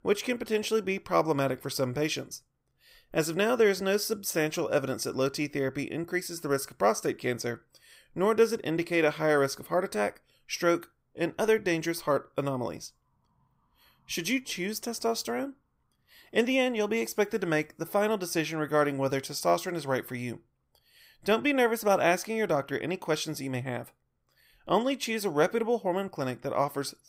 which can potentially be problematic for some patients. As of now, there is no substantial evidence that low T therapy increases the risk of prostate cancer, nor does it indicate a higher risk of heart attack, stroke, and other dangerous heart anomalies should you choose testosterone in the end you'll be expected to make the final decision regarding whether testosterone is right for you don't be nervous about asking your doctor any questions you may have only choose a reputable hormone clinic that offers